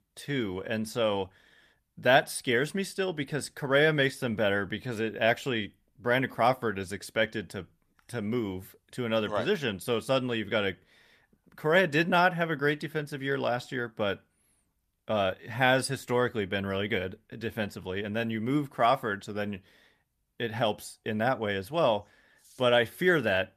two. And so that scares me still because Correa makes them better because it actually Brandon Crawford is expected to, to move to another right. position. So suddenly you've got a korea did not have a great defensive year last year but uh, has historically been really good defensively and then you move crawford so then it helps in that way as well but i fear that